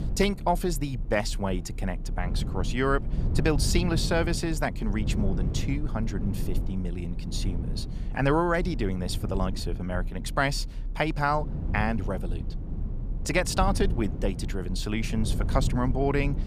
Tink offers the best way to connect to banks across Europe, to build seamless services that can reach more than 250 million consumers. And they're already doing this for the likes of American Express, PayPal, and Revolut. To get started with data driven solutions for customer onboarding,